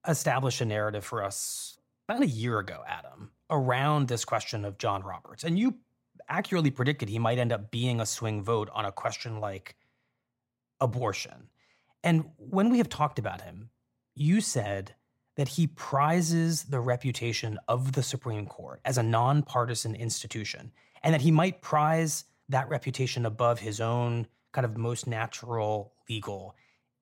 established a narrative for us about a year ago, Adam, around this question of John Roberts, and you accurately predicted he might end up being a swing vote on a question like. Abortion. And when we have talked about him, you said that he prizes the reputation of the Supreme Court as a nonpartisan institution and that he might prize that reputation above his own kind of most natural legal